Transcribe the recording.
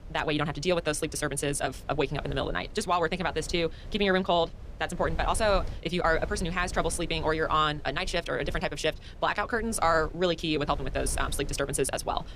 that way you don't have to deal with those sleep disturbances of, of waking up in the middle of the night just while we're thinking about this too keeping your room cold that's important but also if you are a person who has trouble sleeping or you're on a night shift or a different type of shift blackout curtains are really key with helping with those um, sleep disturbances as well